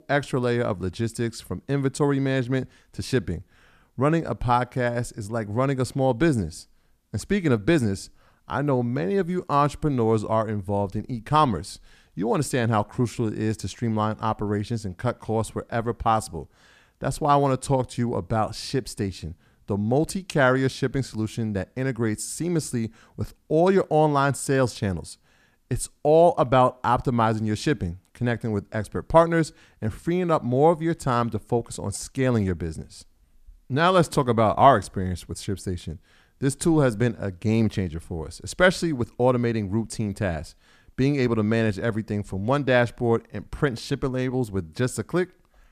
extra layer of logistics from inventory management to shipping. Running a podcast is like running a small business. And speaking of business, I know many of you entrepreneurs are involved in e commerce. You understand how crucial it is to streamline operations and cut costs wherever possible. That's why I want to talk to you about ShipStation, the multi carrier shipping solution that integrates seamlessly with all your online sales channels. It's all about optimizing your shipping, connecting with expert partners, and freeing up more of your time to focus on scaling your business. Now, let's talk about our experience with ShipStation. This tool has been a game changer for us, especially with automating routine tasks. Being able to manage everything from one dashboard and print shipping labels with just a click,